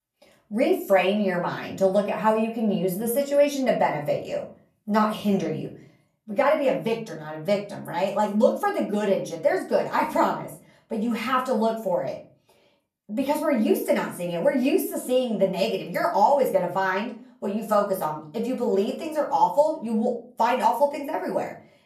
Reframe your mind to look at how you can use the situation to benefit you, not hinder you. We gotta be a victor, not a victim, right? Like look for the good in shit. There's good, I promise, but you have to look for it because we're used to not seeing it. We're used to seeing the negative. You're always gonna find what you focus on. If you believe things are awful, you will find awful things everywhere.